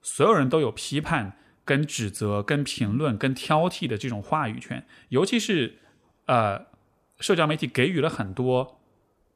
所有人都有批判、跟指责、跟评论、跟挑剔的这种话语权，尤其是呃。社交媒体给予了很多